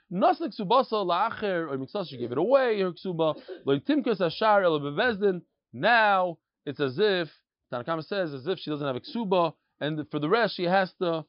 of it. or She gave it away her Ksuba. Now it's as if Tanakama says as if she doesn't have a Ksuba and for the rest she has to